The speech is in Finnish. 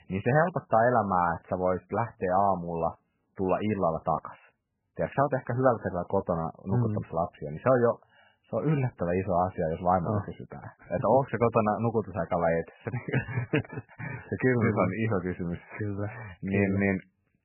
niin se helpottaa elämää, että sä voit lähteä aamulla, tulla illalla takaisin. Tiedätkö, sä oot ehkä hyvältä kotona nukkuttamassa mm-hmm. lapsia, niin se on jo... Se on yllättävän iso asia, jos vaimona oh. kysytään, että onko se kotona nukutusaika vai se kysymys Kyllä. on iso kysymys, Kyllä. Kyllä. Niin, niin